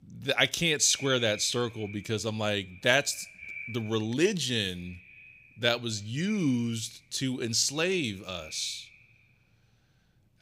th- i can't square that circle because i'm like that's the religion that was used to enslave us